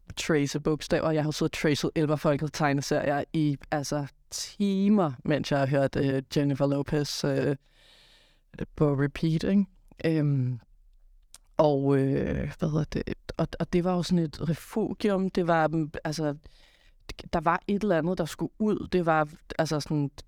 trace bogstaver, jeg har siddet og tracet elverfolket folk og tegnet serier i altså, timer, mens jeg har hørt øh, Jennifer Lopez øh, på repeating og øh, hvad det og, og det var jo sådan et refugium det var altså der var et eller andet der skulle ud det var altså sådan,